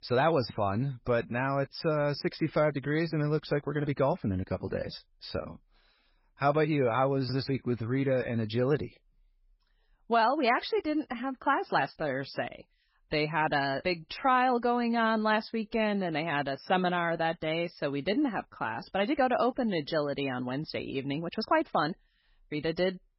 so that was fun. But now it's uh, sixty five degrees, and it looks like we're going to be golfing in a couple days. So how about you how was this week with rita and agility well we actually didn't have class last thursday they had a big trial going on last weekend and they had a seminar that day so we didn't have class but i did go to open agility on wednesday evening which was quite fun rita did